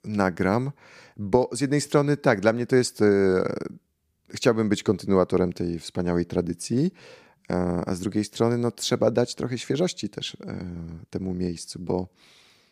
nagram, bo z jednej strony tak, dla mnie to jest, e, chciałbym być kontynuatorem tej wspaniałej tradycji, e, a z drugiej strony no, trzeba dać trochę świeżości też e, temu miejscu, bo